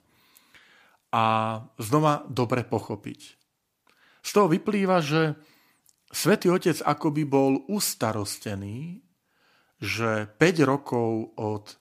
a znova dobre pochopiť. Z toho vyplýva, že svätý Otec akoby bol ustarostený, že 5 rokov od